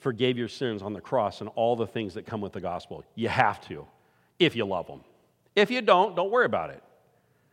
forgave your sins on the cross and all the things that come with the gospel. You have to. If you love them. If you don't, don't worry about it.